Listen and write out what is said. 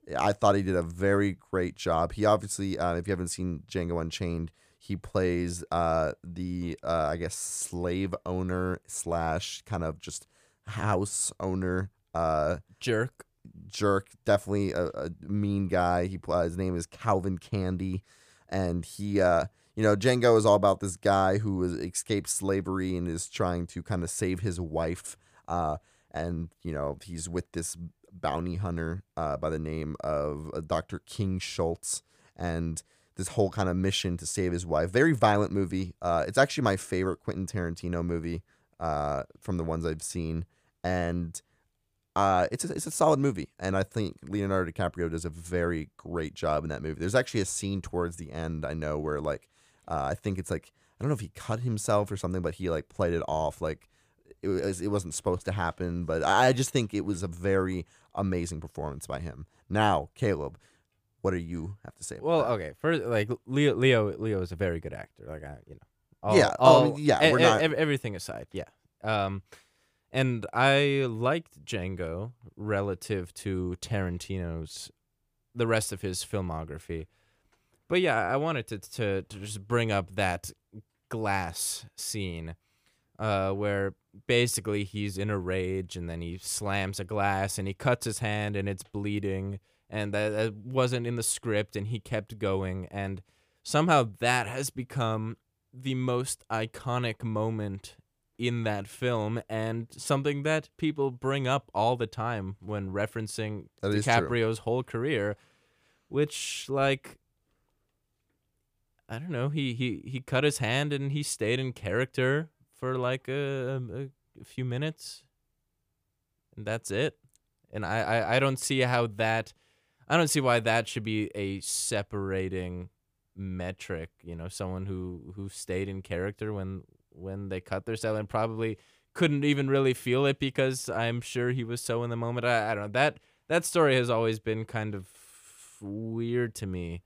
I thought he did a very great job. He obviously, uh, if you haven't seen Django Unchained, he plays uh, the, uh, I guess, slave owner slash kind of just house owner uh, jerk, jerk. Definitely a, a mean guy. He uh, his name is Calvin Candy, and he, uh, you know, Django is all about this guy who has escaped slavery and is trying to kind of save his wife. Uh, and you know, he's with this. Bounty hunter, uh, by the name of uh, Doctor King Schultz, and this whole kind of mission to save his wife. Very violent movie. Uh, it's actually my favorite Quentin Tarantino movie, uh, from the ones I've seen, and uh, it's a, it's a solid movie, and I think Leonardo DiCaprio does a very great job in that movie. There's actually a scene towards the end, I know, where like, uh, I think it's like, I don't know if he cut himself or something, but he like played it off like. It was. not supposed to happen, but I just think it was a very amazing performance by him. Now, Caleb, what do you have to say? About well, that? okay, First, like Leo, Leo, Leo is a very good actor. Like I, you know, all, yeah, all, oh, yeah, all, a- we're a- not everything aside. Yeah, um, and I liked Django relative to Tarantino's the rest of his filmography, but yeah, I wanted to to, to just bring up that glass scene. Uh, where basically he's in a rage and then he slams a glass and he cuts his hand and it's bleeding and that, that wasn't in the script and he kept going and somehow that has become the most iconic moment in that film and something that people bring up all the time when referencing DiCaprio's true. whole career, which like I don't know he he he cut his hand and he stayed in character. For like a, a, a few minutes and that's it and I, I, I don't see how that I don't see why that should be a separating metric you know someone who who stayed in character when when they cut their cell and probably couldn't even really feel it because I'm sure he was so in the moment I, I don't know that that story has always been kind of f- weird to me